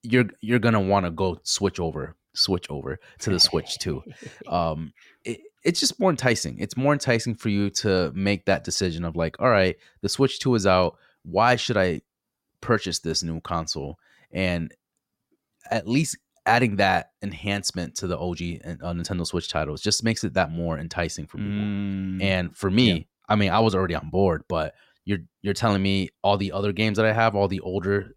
you're you're gonna want to go switch over, switch over to the Switch Two. Um, it it's just more enticing. It's more enticing for you to make that decision of like, all right, the Switch Two is out. Why should I purchase this new console? And at least. Adding that enhancement to the OG and uh, Nintendo Switch titles just makes it that more enticing for people. Mm. And for me, yeah. I mean, I was already on board. But you're you're telling me all the other games that I have, all the older